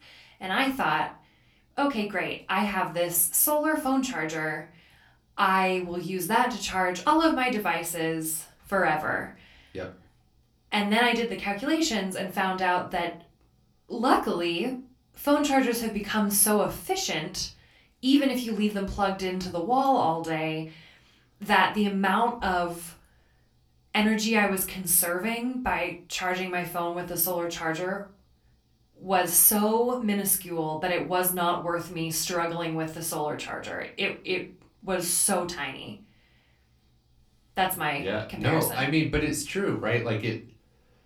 and I thought Okay, great. I have this solar phone charger. I will use that to charge all of my devices forever. Yep. And then I did the calculations and found out that luckily, phone chargers have become so efficient, even if you leave them plugged into the wall all day, that the amount of energy I was conserving by charging my phone with a solar charger was so minuscule that it was not worth me struggling with the solar charger. It it was so tiny. That's my yeah, comparison. No, I mean, but it's true, right? Like it